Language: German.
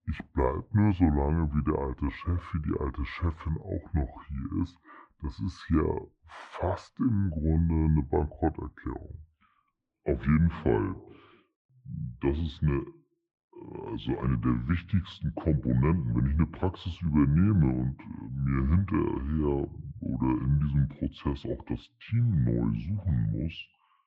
ich bleib nur so lange wie der alte Chef, wie die alte Chefin auch noch hier ist. Das ist ja fast im Grunde eine Bankrotterklärung. Auf jeden Fall. Das ist eine also eine der wichtigsten Komponenten. Wenn ich eine Praxis übernehme und mir hinterher oder in diesem Prozess auch das Team neu suchen muss,